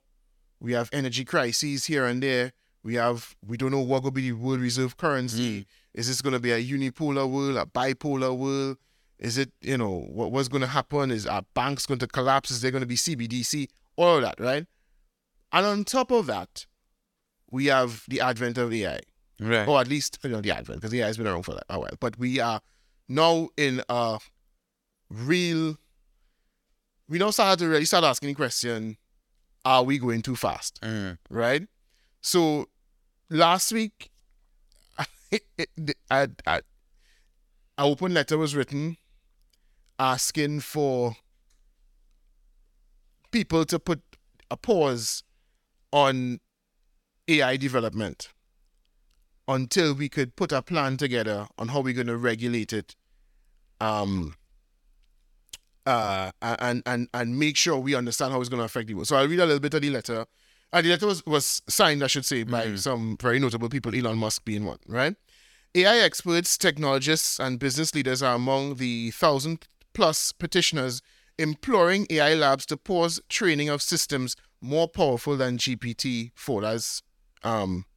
we have energy crises here and there. We have. We don't know what will be the world reserve currency. Mm. Is this going to be a unipolar world, a bipolar world? Is it, you know, what, what's going to happen? Is our banks going to collapse? Is there going to be CBDC? All of that, right? And on top of that, we have the advent of AI. Right. Or at least, you know, the advent, because AI has been around for a while. But we are now in a. Real, we now started to really start asking the question: Are we going too fast? Mm. Right. So last week, a open letter was written asking for people to put a pause on AI development until we could put a plan together on how we're going to regulate it. Um. Uh, and and and make sure we understand how it's going to affect the world. so i'll read a little bit of the letter. and the letter was, was signed, i should say, by mm-hmm. some very notable people, elon musk being one, right? ai experts, technologists, and business leaders are among the thousand-plus petitioners imploring ai labs to pause training of systems more powerful than gpt-4. what is um well, he not talking